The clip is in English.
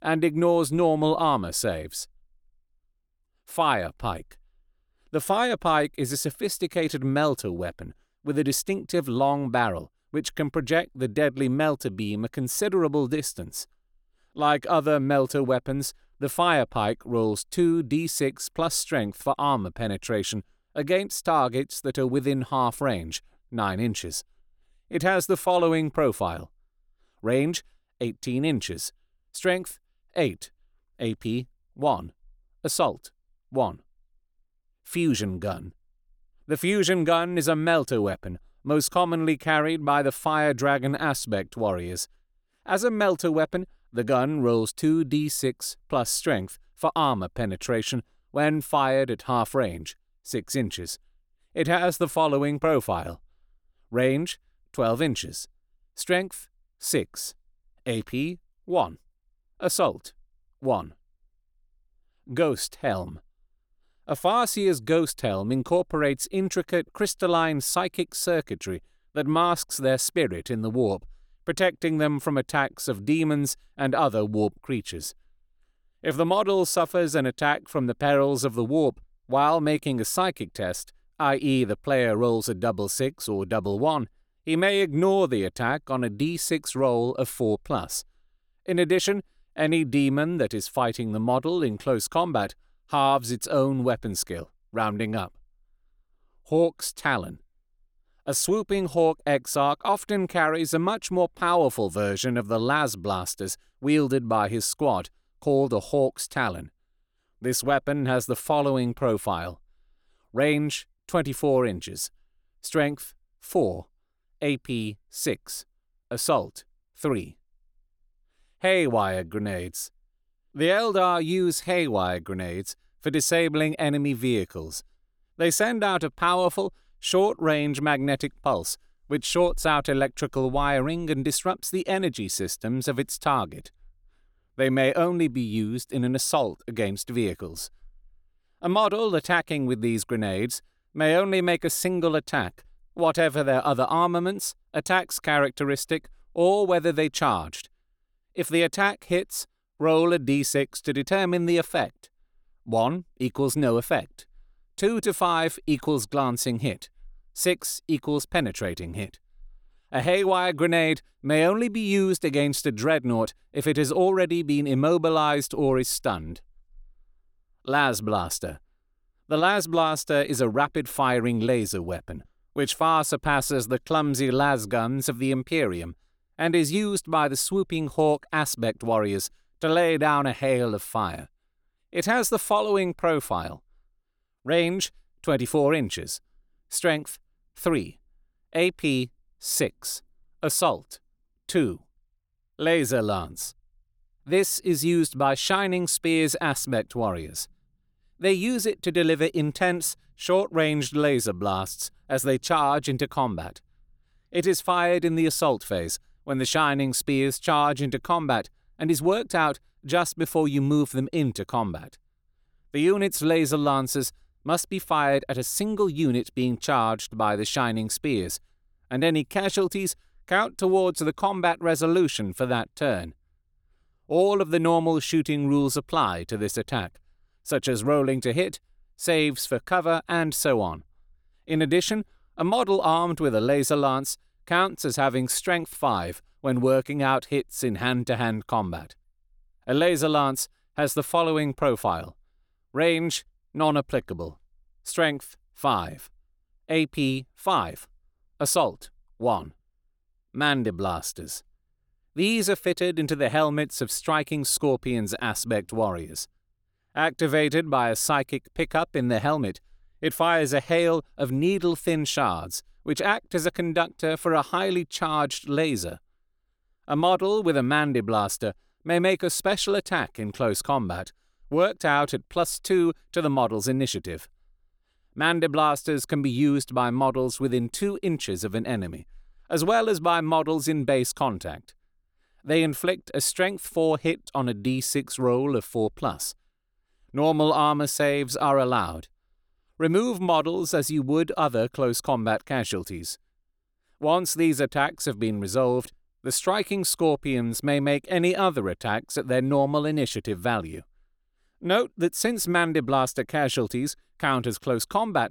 and ignores normal armor saves. FIRE PIKE.--The Fire Pike is a sophisticated melter weapon with a distinctive long barrel which can project the deadly melter beam a considerable distance. Like other melter weapons, the firepike rolls 2d6 plus strength for armor penetration against targets that are within half range, 9 inches. It has the following profile: Range 18 inches, Strength 8, AP 1, Assault 1. Fusion gun. The fusion gun is a melter weapon, most commonly carried by the Fire Dragon Aspect Warriors. As a melter weapon, the gun rolls 2d6 plus strength for armor penetration when fired at half range, 6 inches. It has the following profile. Range, 12 inches. Strength, 6. AP, 1. Assault, 1. Ghost Helm A Farseer's Ghost Helm incorporates intricate crystalline psychic circuitry that masks their spirit in the warp. Protecting them from attacks of demons and other warp creatures. If the model suffers an attack from the perils of the warp while making a psychic test, i.e., the player rolls a double six or double one, he may ignore the attack on a d6 roll of four plus. In addition, any demon that is fighting the model in close combat halves its own weapon skill, rounding up. Hawk's Talon. A Swooping Hawk Exarch often carries a much more powerful version of the Las Blasters wielded by his squad, called a Hawk's Talon. This weapon has the following profile Range 24 inches, Strength 4, AP 6, Assault 3. Haywire Grenades. The Eldar use haywire grenades for disabling enemy vehicles. They send out a powerful, short-range magnetic pulse which shorts out electrical wiring and disrupts the energy systems of its target they may only be used in an assault against vehicles a model attacking with these grenades may only make a single attack whatever their other armaments attacks characteristic or whether they charged if the attack hits roll a d6 to determine the effect 1 equals no effect 2 to 5 equals glancing hit 6 equals penetrating hit. A haywire grenade may only be used against a dreadnought if it has already been immobilized or is stunned. LAS Blaster. The LAS Blaster is a rapid firing laser weapon, which far surpasses the clumsy LAS guns of the Imperium, and is used by the Swooping Hawk Aspect Warriors to lay down a hail of fire. It has the following profile Range 24 inches, Strength 3. AP 6. Assault 2. Laser Lance. This is used by Shining Spears Aspect Warriors. They use it to deliver intense, short ranged laser blasts as they charge into combat. It is fired in the assault phase when the Shining Spears charge into combat and is worked out just before you move them into combat. The unit's laser lances must be fired at a single unit being charged by the shining spears and any casualties count towards the combat resolution for that turn all of the normal shooting rules apply to this attack such as rolling to hit saves for cover and so on in addition a model armed with a laser lance counts as having strength 5 when working out hits in hand to hand combat a laser lance has the following profile range Non applicable. Strength 5. AP 5. Assault 1. Mandiblasters. These are fitted into the helmets of Striking Scorpions Aspect Warriors. Activated by a psychic pickup in the helmet, it fires a hail of needle thin shards, which act as a conductor for a highly charged laser. A model with a mandiblaster may make a special attack in close combat. Worked out at plus two to the model's initiative. Mandiblasters can be used by models within two inches of an enemy, as well as by models in base contact. They inflict a strength four hit on a D6 roll of four plus. Normal armor saves are allowed. Remove models as you would other close combat casualties. Once these attacks have been resolved, the striking scorpions may make any other attacks at their normal initiative value. Note that since mandiblaster casualties count as close